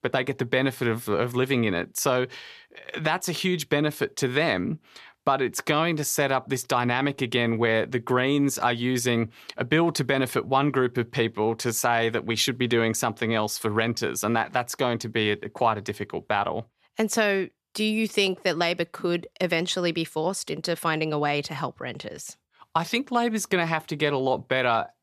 but they get the benefit of, of living in it. So that's a huge benefit to them, but it's going to set up this dynamic again where the Greens are using a bill to benefit one group of people to say that we should be doing something else for renters, and that, that's going to be a, a quite a difficult battle. And so, do you think that Labor could eventually be forced into finding a way to help renters? I think Labor's going to have to get a lot better